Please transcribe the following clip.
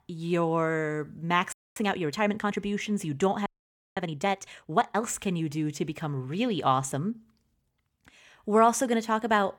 you're maxing out your retirement contributions, you don't have any debt. What else can you do to become really awesome? We're also going to talk about